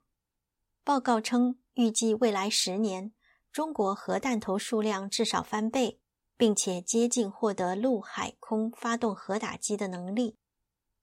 。报告称，预计未来十年，中国核弹头数量至少翻倍，并且接近获得陆海空发动核打击的能力